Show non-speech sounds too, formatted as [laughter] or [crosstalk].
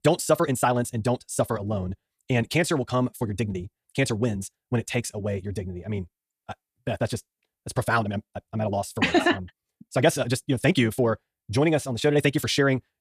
Don't suffer in silence and don't suffer alone. And cancer will come for your dignity. Cancer wins when it takes away your dignity. I mean, I, Beth, that's just that's profound. I mean, I'm I, I'm at a loss for words. Um, [laughs] so i guess uh, just you know thank you for joining us on the show today thank you for sharing